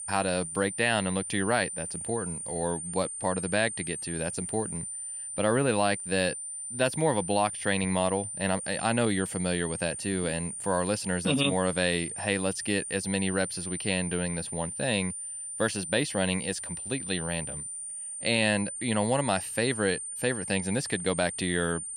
how to break down and look to your right that's important or what part of the bag to get to that's important but i really like that that's more of a block training model and I, I know you're familiar with that too and for our listeners that's mm-hmm. more of a hey let's get as many reps as we can doing this one thing versus base running is completely random and you know one of my favorite favorite things and this could go back to your